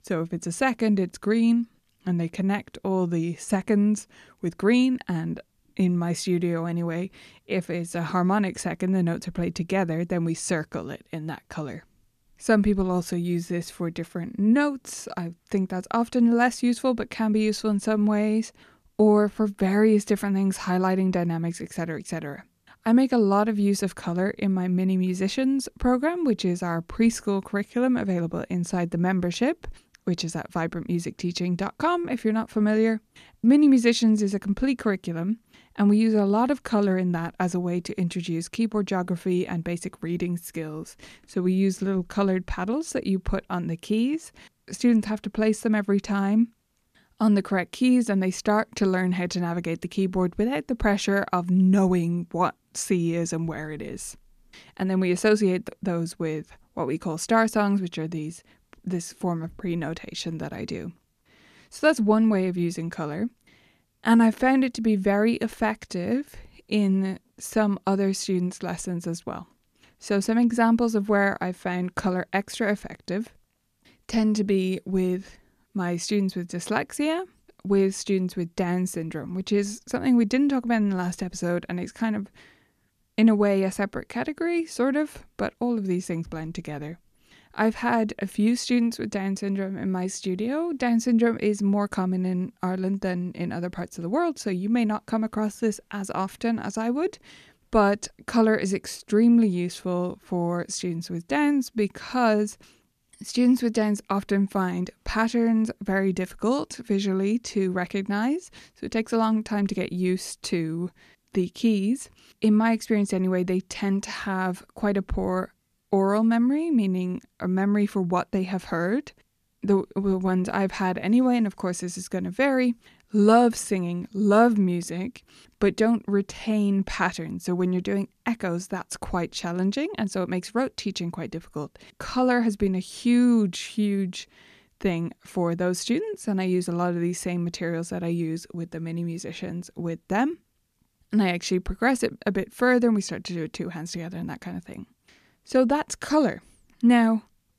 so if it's a second it's green and they connect all the seconds with green and in my studio anyway if it's a harmonic second the notes are played together then we circle it in that color some people also use this for different notes. I think that's often less useful, but can be useful in some ways, or for various different things, highlighting dynamics, etc. etc. I make a lot of use of color in my Mini Musicians program, which is our preschool curriculum available inside the membership, which is at vibrantmusicteaching.com if you're not familiar. Mini Musicians is a complete curriculum and we use a lot of color in that as a way to introduce keyboard geography and basic reading skills so we use little colored paddles that you put on the keys students have to place them every time on the correct keys and they start to learn how to navigate the keyboard without the pressure of knowing what c is and where it is and then we associate those with what we call star songs which are these this form of pre-notation that i do so that's one way of using color and I found it to be very effective in some other students' lessons as well. So, some examples of where I found color extra effective tend to be with my students with dyslexia, with students with Down syndrome, which is something we didn't talk about in the last episode. And it's kind of, in a way, a separate category, sort of, but all of these things blend together. I've had a few students with Down syndrome in my studio. Down syndrome is more common in Ireland than in other parts of the world, so you may not come across this as often as I would. But color is extremely useful for students with Downs because students with Downs often find patterns very difficult visually to recognize. So it takes a long time to get used to the keys. In my experience, anyway, they tend to have quite a poor. Oral memory, meaning a memory for what they have heard. The ones I've had anyway, and of course, this is going to vary, love singing, love music, but don't retain patterns. So, when you're doing echoes, that's quite challenging. And so, it makes rote teaching quite difficult. Color has been a huge, huge thing for those students. And I use a lot of these same materials that I use with the mini musicians with them. And I actually progress it a bit further, and we start to do it two hands together and that kind of thing. So that's color. Now,